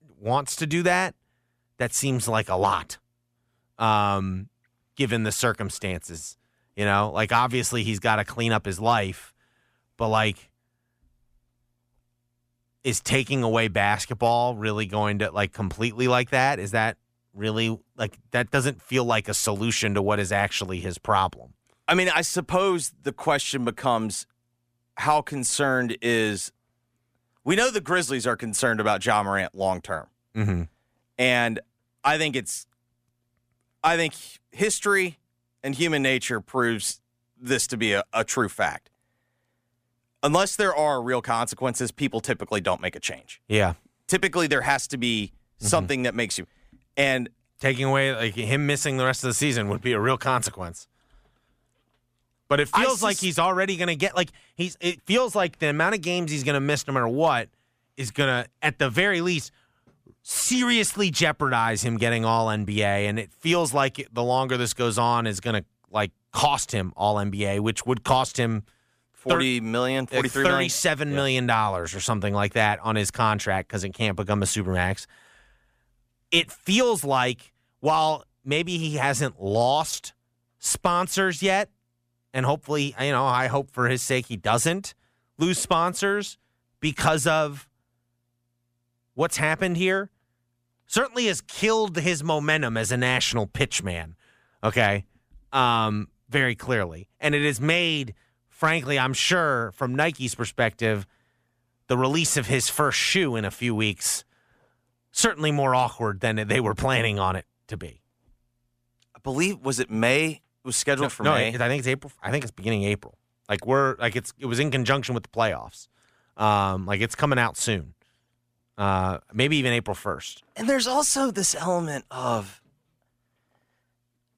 wants to do that, that seems like a lot. Um, Given the circumstances, you know, like obviously he's got to clean up his life, but like, is taking away basketball really going to like completely like that? Is that really like that? Doesn't feel like a solution to what is actually his problem. I mean, I suppose the question becomes, how concerned is? We know the Grizzlies are concerned about John Morant long term, mm-hmm. and I think it's i think history and human nature proves this to be a, a true fact unless there are real consequences people typically don't make a change yeah typically there has to be something mm-hmm. that makes you and taking away like him missing the rest of the season would be a real consequence but it feels s- like he's already gonna get like he's it feels like the amount of games he's gonna miss no matter what is gonna at the very least seriously jeopardize him getting all NBA and it feels like it, the longer this goes on is going to like cost him all NBA which would cost him 30, 40 million dollars or, yeah. or something like that on his contract cuz it can't become a supermax it feels like while maybe he hasn't lost sponsors yet and hopefully you know I hope for his sake he doesn't lose sponsors because of What's happened here certainly has killed his momentum as a national pitch man, okay, um, very clearly, and it has made, frankly, I'm sure, from Nike's perspective, the release of his first shoe in a few weeks certainly more awkward than they were planning on it to be. I believe was it May? It was scheduled no, for no, May. I, I think it's April. I think it's beginning of April. Like we're like it's it was in conjunction with the playoffs. Um, like it's coming out soon. Uh, maybe even April 1st. And there's also this element of